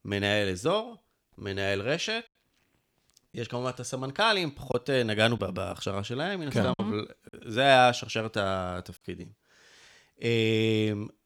מנהל אזור, מנהל רשת, יש כמובן את הסמנכלים, פחות נגענו בה בהכשרה שלהם, מן כן. הסתם, אבל זה היה שרשרת התפקידים. אה,